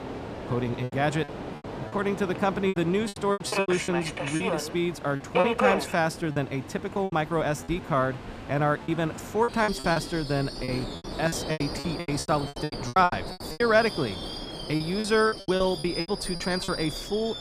Quoting Engadget, according to the company, the new storage solutions' read speeds are 20 times faster than a typical micro SD card and are even four times faster than a SATA solid state drive. Theoretically, a user will be able to transfer a full